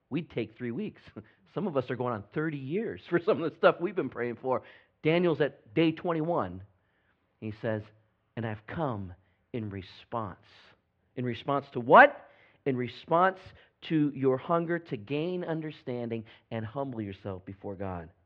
we'd take three weeks. some of us are going on 30 years for some of the stuff we've been praying for. Daniel's at day 21. He says, And I've come in response. In response to what? In response to your hunger to gain understanding and humble yourself before God.